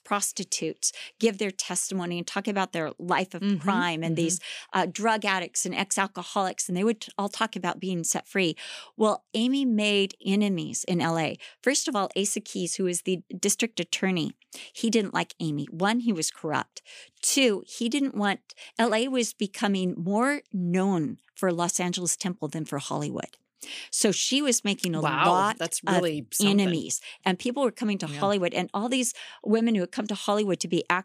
give their testimony and talk about their life of mm-hmm, crime, and mm-hmm. these uh, drug addicts and ex-alcoholics, and they would all talk about being set free. Well, Amy made enemies in L.A. First of all, Asa Keys, who was the district attorney, he didn't like Amy. One, he was corrupt. Two, he didn't want L.A. was becoming more known for Los Angeles Temple than for Hollywood. So she was making a wow, lot that's really of something. enemies. And people were coming to yeah. Hollywood, and all these women who had come to Hollywood to be